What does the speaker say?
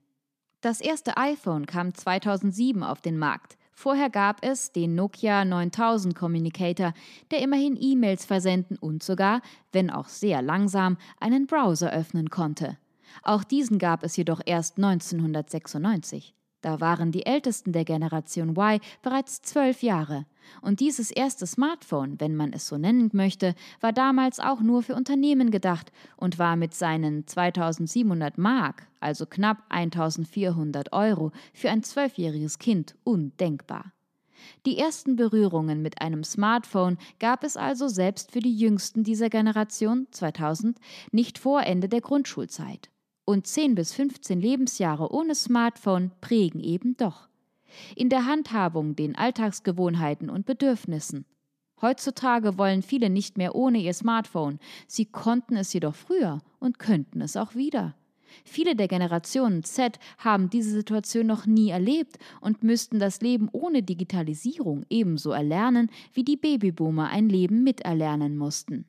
Das erste iPhone kam 2007 auf den Markt. Vorher gab es den Nokia 9000 Communicator, der immerhin E-Mails versenden und sogar, wenn auch sehr langsam, einen Browser öffnen konnte. Auch diesen gab es jedoch erst 1996. Da waren die Ältesten der Generation Y bereits zwölf Jahre. Und dieses erste Smartphone, wenn man es so nennen möchte, war damals auch nur für Unternehmen gedacht und war mit seinen 2700 Mark, also knapp 1400 Euro, für ein zwölfjähriges Kind undenkbar. Die ersten Berührungen mit einem Smartphone gab es also selbst für die Jüngsten dieser Generation, 2000, nicht vor Ende der Grundschulzeit. Und 10 bis 15 Lebensjahre ohne Smartphone prägen eben doch. In der Handhabung, den Alltagsgewohnheiten und Bedürfnissen. Heutzutage wollen viele nicht mehr ohne ihr Smartphone. Sie konnten es jedoch früher und könnten es auch wieder. Viele der Generationen Z haben diese Situation noch nie erlebt und müssten das Leben ohne Digitalisierung ebenso erlernen, wie die Babyboomer ein Leben miterlernen mussten.